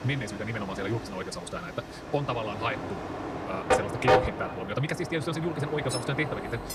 menneisyyteen nimenomaan siellä julkisena oikeusavustajana, että on tavallaan haettu ää, sellaista kevyempää tuomiota, mikä siis tietysti on sen julkisen oikeusavustajan tehtäväkin, että hän